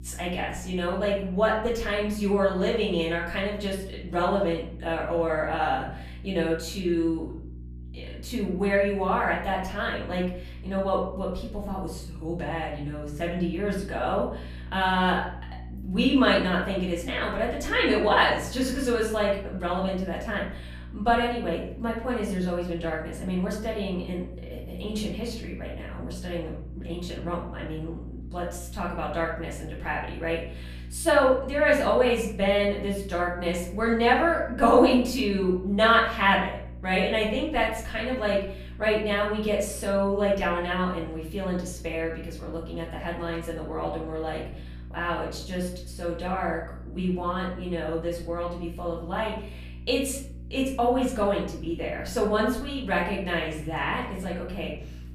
i guess you know like what the times you're living in are kind of just relevant uh, or uh, you know to to where you are at that time like you know what what people thought was so bad you know 70 years ago uh we might not think it is now but at the time it was just because it was like relevant to that time but anyway my point is there's always been darkness i mean we're studying in ancient history right now and we're studying ancient rome i mean let's talk about darkness and depravity right so there has always been this darkness we're never going to not have it right and i think that's kind of like right now we get so like down and out and we feel in despair because we're looking at the headlines in the world and we're like wow it's just so dark we want you know this world to be full of light it's it's always going to be there so once we recognize that it's like okay